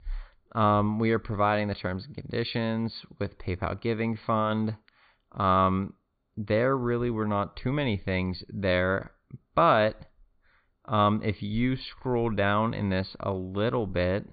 Um, we are providing the terms and conditions with PayPal Giving Fund. Um, there really were not too many things there, but um, if you scroll down in this a little bit,